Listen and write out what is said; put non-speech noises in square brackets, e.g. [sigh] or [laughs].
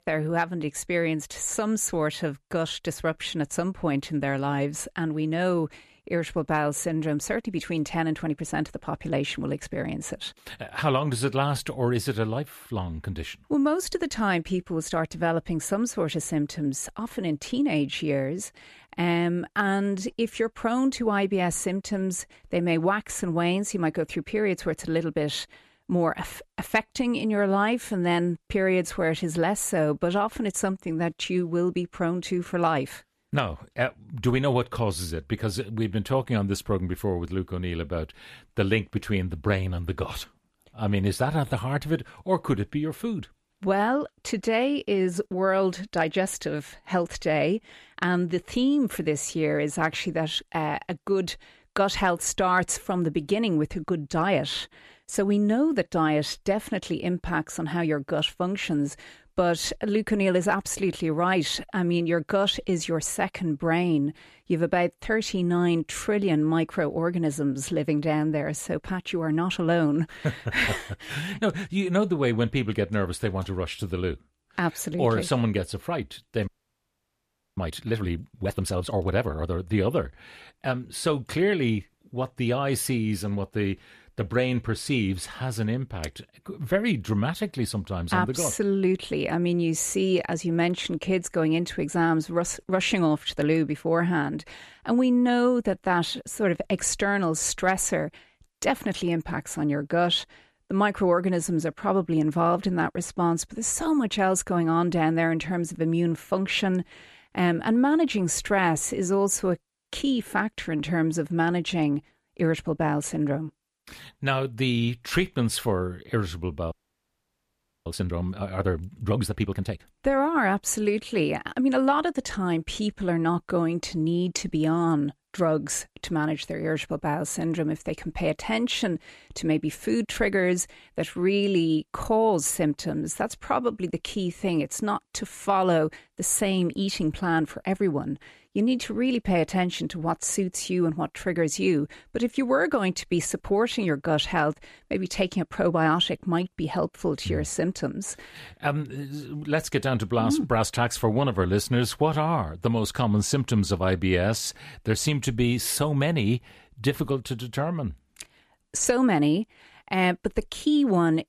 there who haven't experienced some sort of gut disruption at some point in their lives. And we know irritable bowel syndrome, certainly between 10 and 20% of the population will experience it. Uh, how long does it last, or is it a lifelong condition? Well, most of the time, people will start developing some sort of symptoms, often in teenage years. Um, and if you're prone to IBS symptoms, they may wax and wane. So you might go through periods where it's a little bit more af- affecting in your life and then periods where it is less so but often it's something that you will be prone to for life. no uh, do we know what causes it because we've been talking on this program before with luke o'neill about the link between the brain and the gut i mean is that at the heart of it or could it be your food. well today is world digestive health day and the theme for this year is actually that uh, a good. Gut health starts from the beginning with a good diet. So, we know that diet definitely impacts on how your gut functions. But, Luke O'Neill is absolutely right. I mean, your gut is your second brain. You've about 39 trillion microorganisms living down there. So, Pat, you are not alone. [laughs] [laughs] no, you know the way when people get nervous, they want to rush to the loo. Absolutely. Or if someone gets a fright, they might literally wet themselves or whatever, or the, the other. Um, so clearly, what the eye sees and what the, the brain perceives has an impact very dramatically sometimes on Absolutely. the gut. Absolutely. I mean, you see, as you mentioned, kids going into exams, rus- rushing off to the loo beforehand. And we know that that sort of external stressor definitely impacts on your gut. Microorganisms are probably involved in that response, but there's so much else going on down there in terms of immune function. Um, and managing stress is also a key factor in terms of managing irritable bowel syndrome. Now, the treatments for irritable bowel syndrome uh, are there drugs that people can take? There are, absolutely. I mean, a lot of the time, people are not going to need to be on drugs to manage their irritable bowel syndrome, if they can pay attention to maybe food triggers that really cause symptoms, that's probably the key thing. It's not to follow the same eating plan for everyone. You need to really pay attention to what suits you and what triggers you. But if you were going to be supporting your gut health, maybe taking a probiotic might be helpful to your mm. symptoms. Um, let's get down to blast, brass tacks for one of our listeners. What are the most common symptoms of IBS? There seem to be so Many difficult to determine? So many. Uh, but the key one